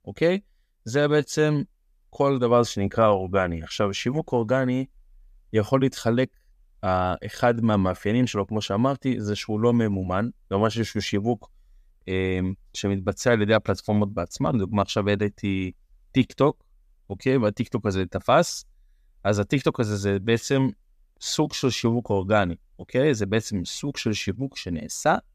אוקיי? זה בעצם כל דבר שנקרא אורגני. עכשיו, שיווק אורגני יכול להתחלק, אה, אחד מהמאפיינים שלו, כמו שאמרתי, זה שהוא לא ממומן, זה ממש איזשהו שיווק אה, שמתבצע על ידי הפלטפורמות בעצמן. דוגמה, עכשיו עד הייתי טיקטוק, אוקיי? והטיקטוק הזה תפס, אז הטיקטוק הזה זה בעצם סוג של שיווק אורגני, אוקיי? זה בעצם סוג של שיווק שנעשה.